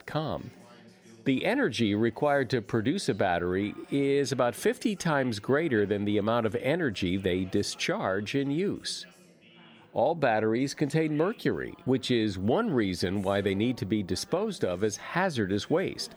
The energy required to produce a battery is about 50 times greater than the amount of energy they discharge in use. All batteries contain mercury, which is one reason why they need to be disposed of as hazardous waste.